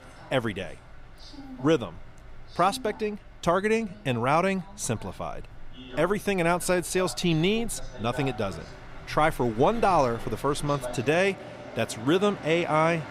every day. Rhythm. Prospecting, targeting, and routing simplified. Everything an outside sales team needs, nothing it doesn't. Try for $1 for the first month today. That's